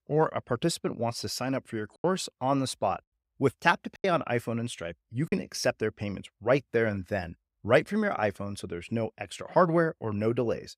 or a participant wants to sign up for your course on the spot. With Tap to Pay on iPhone and Stripe, you can accept their payments right there and then, right from your iPhone, so there's no extra hardware or no delays.